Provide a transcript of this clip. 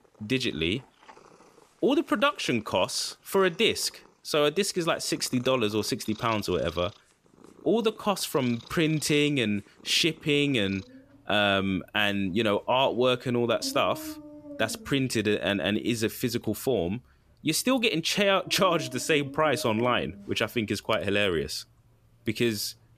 digitally, all the production costs for a disc. So a disc is like sixty dollars or sixty pounds or whatever. All the costs from printing and shipping and um, and you know artwork and all that stuff that's printed and and is a physical form. You're still getting char- charged the same price online, which I think is quite hilarious, because